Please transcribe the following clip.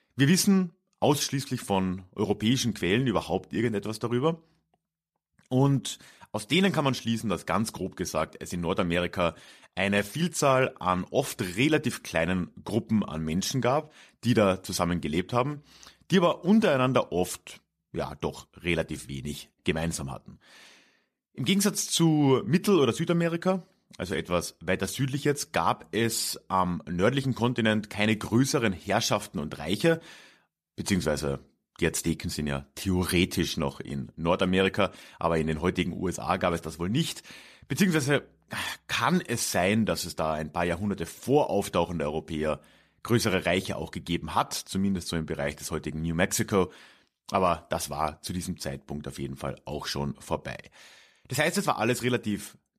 Wir wissen ausschließlich von europäischen Quellen überhaupt irgendetwas darüber. Und aus denen kann man schließen, dass ganz grob gesagt es in Nordamerika eine Vielzahl an oft relativ kleinen Gruppen an Menschen gab, die da zusammen gelebt haben, die aber untereinander oft, ja, doch relativ wenig gemeinsam hatten. Im Gegensatz zu Mittel- oder Südamerika, also etwas weiter südlich jetzt, gab es am nördlichen Kontinent keine größeren Herrschaften und Reiche, beziehungsweise die Azteken sind ja theoretisch noch in Nordamerika, aber in den heutigen USA gab es das wohl nicht. Beziehungsweise kann es sein, dass es da ein paar Jahrhunderte vor auftauchen Europäer größere Reiche auch gegeben hat, zumindest so im Bereich des heutigen New Mexico. Aber das war zu diesem Zeitpunkt auf jeden Fall auch schon vorbei. Das heißt, es war alles relativ